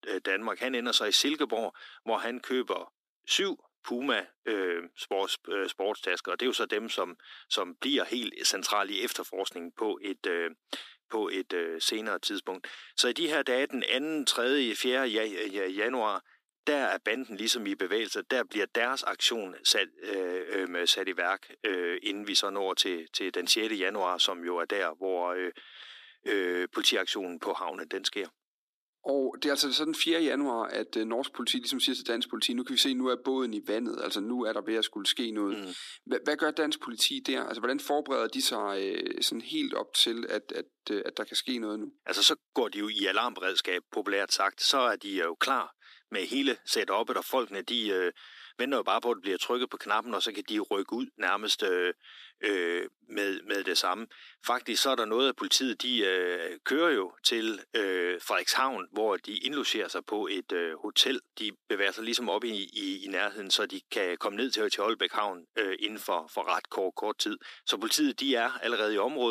øh, Danmark. Han ender så i Silkeborg, hvor han køber syv Puma øh, sports øh, sportstasker, og det er jo så dem, som som bliver helt centrale i efterforskningen på et øh, på et øh, senere tidspunkt. Så i de her dage, den 2., 3., 4. Ja, ja, januar, der er banden ligesom i bevægelse. Der bliver deres aktion sat, øh, sat i værk, øh, inden vi så når til, til den 6. januar, som jo er der, hvor øh, øh, politiaktionen på havnen, den sker. Og det er altså sådan den 4. januar, at norsk politi ligesom siger til dansk politi, nu kan vi se, at nu er båden i vandet, altså nu er der ved at skulle ske noget. Mm. Hvad gør dansk politi der? Altså hvordan forbereder de sig øh, sådan helt op til, at, at, øh, at der kan ske noget nu? Altså så går de jo i alarmberedskab, populært sagt. Så er de jo klar med hele op og folkene de øh, venter jo bare på, at det bliver trykket på knappen, og så kan de rykke ud nærmest... Øh med, med det samme. Faktisk så er der noget af politiet, de, de, de kører jo til Frederiks havn, hvor de indlogerer sig på et hotel. De, de bevæger sig ligesom op i, i, i nærheden, så de kan komme ned til Hållbæk til havn inden for, for ret kort, kort tid. Så politiet, de er allerede i